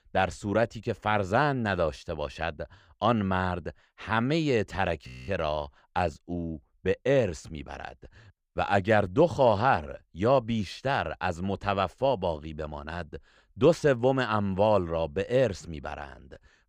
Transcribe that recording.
در صورتی که فرزند نداشته باشد آن مرد همه ترکه را از او به ارث میبرد و اگر دو خواهر یا بیشتر از متوفا باقی بماند دو سوم اموال را به ارث میبرند